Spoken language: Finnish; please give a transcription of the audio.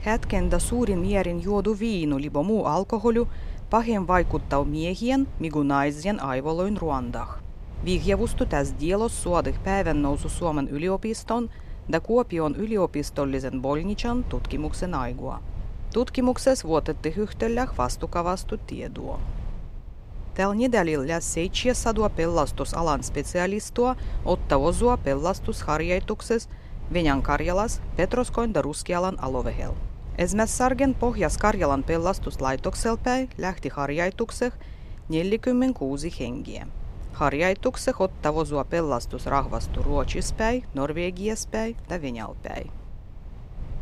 hetken suurin mierin juodu viinu libo muu pahem vaikuttau miehien, migu naisien aivoloin ruandah. Viihjevustu täs dielos suodih päivän nousu Suomen yliopiston, da Kuopion yliopistollisen bolnichan tutkimuksen aigua. Tutkimukses vuotetti hyhtellä vastukavastu tieduo. Täl nedälillä seitsiä sadua pellastusalan spesialistua otta osua pellastusharjaitukses Petroskoin da Ruskialan alovehel. Esimerkiksi sargen pohjas Karjalan pelastuslaitokselpäi lähti harjaitukseh 46 hengiä. Harjaitukseh ottaa osua pelastusrahvastu Norvegian Norvegiaspäi ja Venäjalpäi.